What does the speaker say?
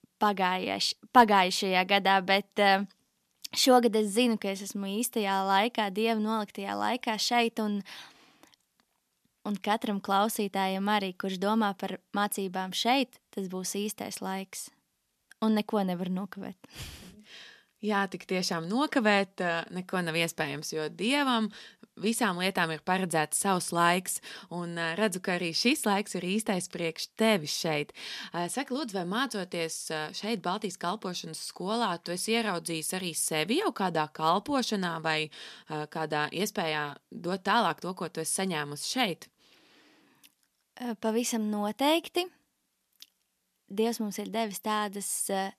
Pagājuši pagāju gadu, bet šogad es zinu, ka es esmu īstajā laikā, Dieva noliktajā laikā šeit. Un, un katram klausītājam, arī kurš domā par mācībām šeit, tas būs īstais laiks. Un neko nevar nokavēt. Jā, tik tiešām nokavēt, neko nav iespējams, jo dievam. Visām lietām ir paredzēts savs laiks, un redzu, ka arī šis laiks ir īstais priekš tevis šeit. Saku, Lūdzu, vai mācoties šeit, Baltijas misijā, jau tādā skolā, ko ieraudzījis arī sevi jau kādā kopumā, jau tādā veidā dot vēlāk to, ko tu esi saņēmusi šeit. Pavisam noteikti. Dievs mums ir devis tādas